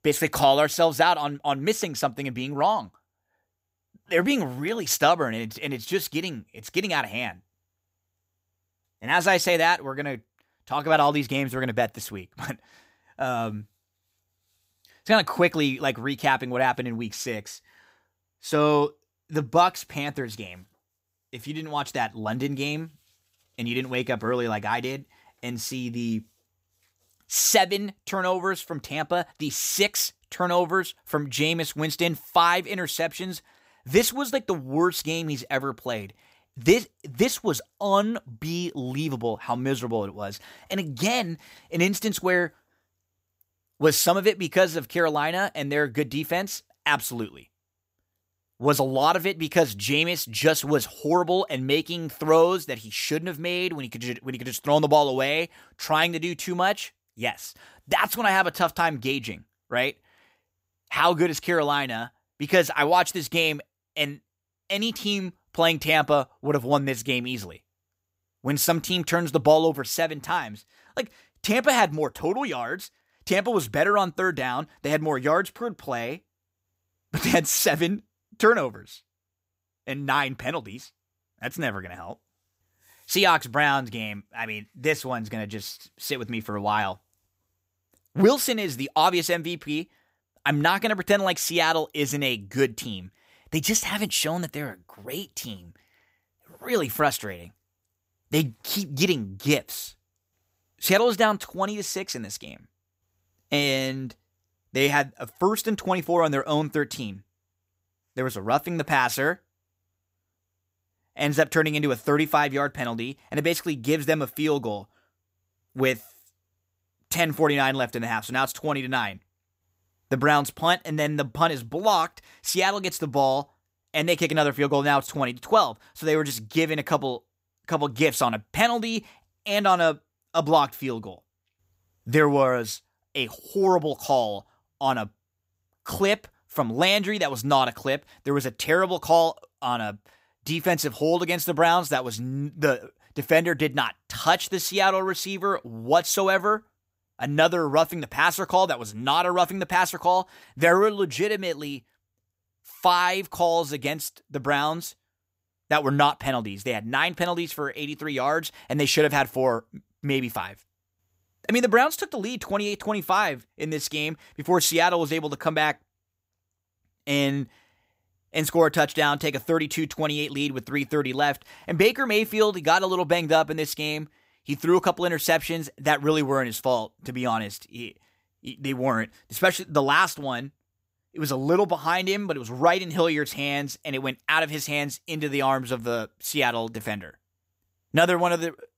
basically call ourselves out on on missing something and being wrong." They're being really stubborn, and it's, and it's just getting it's getting out of hand. And as I say that, we're going to talk about all these games we're going to bet this week, but. Um, Kind of quickly like recapping what happened in week six. So the Bucks Panthers game, if you didn't watch that London game and you didn't wake up early like I did and see the seven turnovers from Tampa, the six turnovers from Jameis Winston, five interceptions, this was like the worst game he's ever played. This this was unbelievable how miserable it was. And again, an instance where was some of it because of Carolina and their good defense absolutely was a lot of it because Jameis just was horrible and making throws that he shouldn't have made when he could just, when he could just throw the ball away trying to do too much yes that's when i have a tough time gauging right how good is carolina because i watched this game and any team playing tampa would have won this game easily when some team turns the ball over 7 times like tampa had more total yards Tampa was better on third down. They had more yards per play, but they had seven turnovers and nine penalties. That's never going to help. Seahawks Browns game. I mean, this one's going to just sit with me for a while. Wilson is the obvious MVP. I'm not going to pretend like Seattle isn't a good team. They just haven't shown that they're a great team. Really frustrating. They keep getting gifts. Seattle is down 20 to 6 in this game and they had a first and 24 on their own 13 there was a roughing the passer ends up turning into a 35 yard penalty and it basically gives them a field goal with 10.49 left in the half so now it's 20 to 9 the browns punt and then the punt is blocked seattle gets the ball and they kick another field goal now it's 20 12 so they were just given a couple a couple gifts on a penalty and on a, a blocked field goal there was a horrible call on a clip from Landry that was not a clip. There was a terrible call on a defensive hold against the Browns that was n- the defender did not touch the Seattle receiver whatsoever. Another roughing the passer call that was not a roughing the passer call. There were legitimately five calls against the Browns that were not penalties. They had nine penalties for 83 yards and they should have had four, maybe five. I mean, the Browns took the lead, 28-25 in this game before Seattle was able to come back and and score a touchdown, take a 32-28 lead with three thirty left. And Baker Mayfield he got a little banged up in this game. He threw a couple interceptions that really weren't his fault, to be honest. He, he, they weren't, especially the last one. It was a little behind him, but it was right in Hilliard's hands, and it went out of his hands into the arms of the Seattle defender. Another one of the